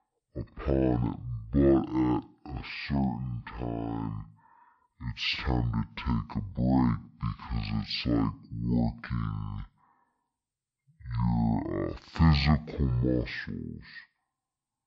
Upon it, but at a certain time, it's time to take a break because it's like working your uh, physical muscles.